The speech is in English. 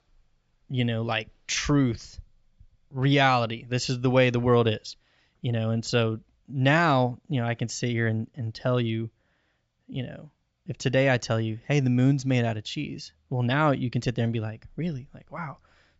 you know like truth reality this is the way the world is you know and so now you know i can sit here and, and tell you you know if today i tell you hey the moon's made out of cheese well now you can sit there and be like really like wow